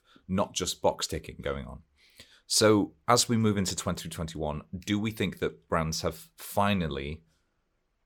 not just box ticking going on. So as we move into twenty twenty one, do we think that brands have finally,